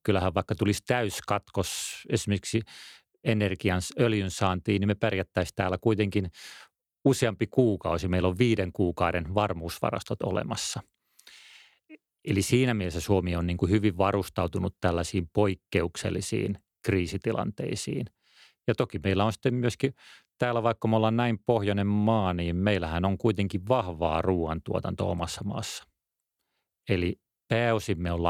kyllähän vaikka tulisi täyskatkos esimerkiksi energian öljyn saantiin, niin me pärjättäisiin täällä kuitenkin useampi kuukausi. Meillä on viiden kuukauden varmuusvarastot olemassa. Eli siinä mielessä Suomi on hyvin varustautunut tällaisiin poikkeuksellisiin kriisitilanteisiin. Ja toki meillä on sitten myöskin täällä, vaikka me ollaan näin pohjoinen maa, niin meillähän on kuitenkin vahvaa ruuan omassa maassa. Eli pääosin me